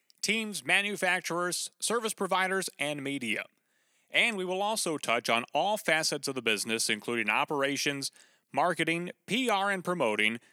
teams, manufacturers, service providers, and media. And we will also touch on all facets of the business, including operations, marketing, PR, and promoting.